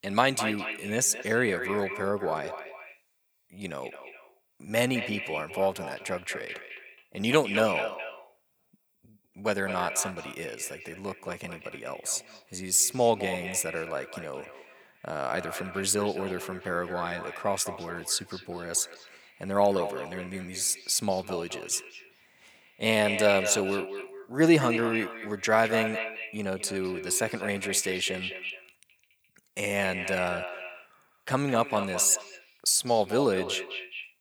and mind you, in this area of rural Paraguay, you know many people are involved in that drug trade and you don't know whether or not somebody is like they look like anybody else mm-hmm. it's these small gangs that are like you know uh, either from brazil or they're from paraguay across the border it's super porous and they're all over and they're in these small villages and uh, so we're really hungry we're driving you know to the second ranger station and uh, coming up on this small village